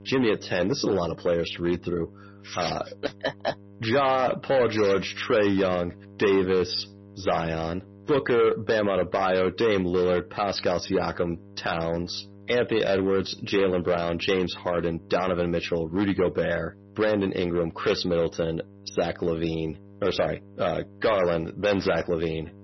Jimmy at ten. This is a lot of players to read through. Uh, ja, Paul George, Trey Young, Davis, Zion, Booker, Bam Adebayo, Dame Lillard, Pascal Siakam, Towns, Anthony Edwards, Jalen Brown, James Harden, Donovan Mitchell, Rudy Gobert. Brandon Ingram, Chris Middleton, Zach Levine, or sorry, uh, Garland, then Zach Levine,